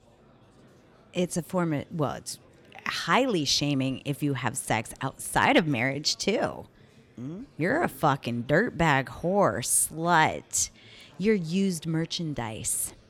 it's a form of well it's Highly shaming if you have sex outside of marriage, too. You're a fucking dirtbag whore slut. You're used merchandise.